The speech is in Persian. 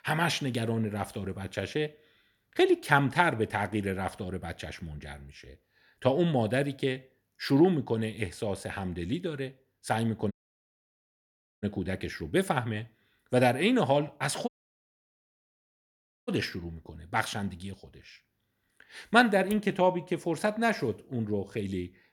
همش نگران رفتار بچشه خیلی کمتر به تغییر رفتار بچش منجر میشه تا اون مادری که شروع میکنه احساس همدلی داره سعی میکنه کودکش رو بفهمه و در عین حال از خودش شروع میکنه بخشندگی خودش من در این کتابی که فرصت نشد اون رو خیلی